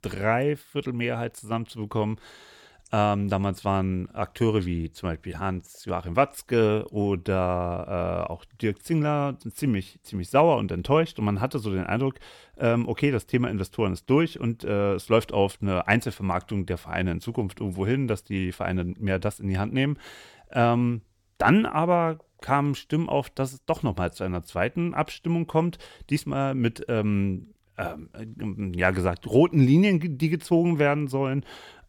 Dreiviertelmehrheit zusammenzubekommen. Ähm, damals waren Akteure wie zum Beispiel Hans-Joachim Watzke oder äh, auch Dirk Zingler ziemlich, ziemlich sauer und enttäuscht. Und man hatte so den Eindruck: ähm, okay, das Thema Investoren ist durch und äh, es läuft auf eine Einzelvermarktung der Vereine in Zukunft irgendwo hin, dass die Vereine mehr das in die Hand nehmen. Ähm, dann aber. Kamen Stimmen auf, dass es doch nochmal zu einer zweiten Abstimmung kommt. Diesmal mit, ähm, ähm, ja, gesagt, roten Linien, die gezogen werden sollen,